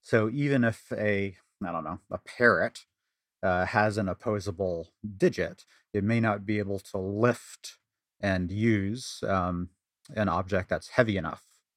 So, even if a I don't know a parrot uh, has an opposable digit, it may not be able to lift and use um, an object that's heavy enough.